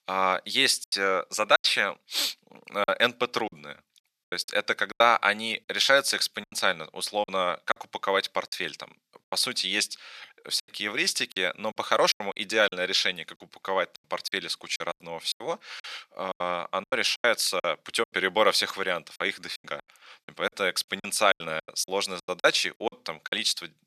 есть задачи NP-трудные. То есть это когда они решаются экспоненциально, условно, как упаковать портфель там. По сути, есть всякие евристики, но по-хорошему идеальное решение, как упаковать там портфели с кучей разного всего, оно решается путем перебора всех вариантов, а их дофига. Это экспоненциальная сложность задачи от там, количества